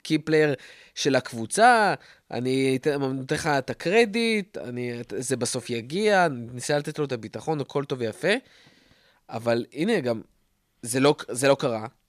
פלייר של הקבוצה, אני אתן לך את הקרדיט, אני את, זה בסוף יגיע, אני אנסה לתת לו את הביטחון, הכל טוב ויפה. אבל הנה גם, זה לא, זה לא קרה,